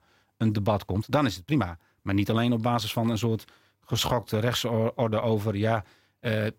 een debat komt, dan is het prima. Maar niet alleen op basis van een soort geschokte rechtsorde over, ja.